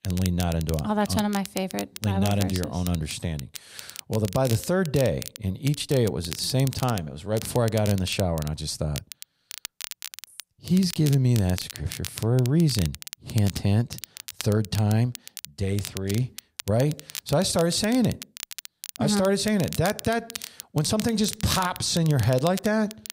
and lean not into oh that's um, one of my favorite Bible lean not verses. into your own understanding well the, by the third day and each day it was at the same time it was right before i got in the shower and i just thought he's giving me that scripture for a reason hint hint third time day three right so i started saying it i mm-hmm. started saying it that that when something just pops in your head like that